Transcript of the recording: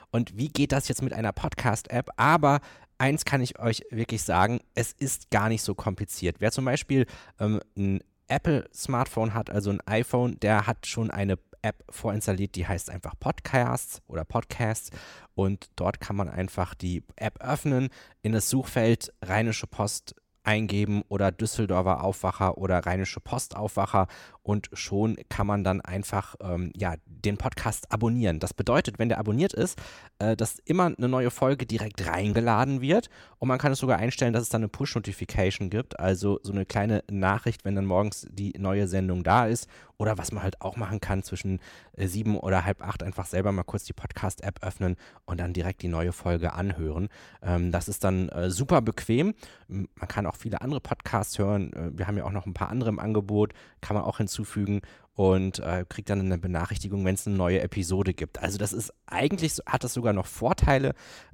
Und wie geht das jetzt mit einer Podcast-App? Aber eins kann ich euch wirklich sagen, es ist gar nicht so kompliziert. Wer zum Beispiel ein. Ähm, Apple Smartphone hat also ein iPhone, der hat schon eine App vorinstalliert, die heißt einfach Podcasts oder Podcasts und dort kann man einfach die App öffnen, in das Suchfeld Rheinische Post eingeben oder Düsseldorfer Aufwacher oder Rheinische Post Aufwacher und schon kann man dann einfach ähm, ja den Podcast abonnieren. Das bedeutet, wenn der abonniert ist, äh, dass immer eine neue Folge direkt reingeladen wird und man kann es sogar einstellen, dass es dann eine Push Notification gibt, also so eine kleine Nachricht, wenn dann morgens die neue Sendung da ist. Oder was man halt auch machen kann, zwischen sieben oder halb acht einfach selber mal kurz die Podcast-App öffnen und dann direkt die neue Folge anhören. Das ist dann super bequem. Man kann auch viele andere Podcasts hören. Wir haben ja auch noch ein paar andere im Angebot, kann man auch hinzufügen und äh, kriegt dann eine Benachrichtigung, wenn es eine neue Episode gibt. Also das ist eigentlich so, hat das sogar noch Vorteile,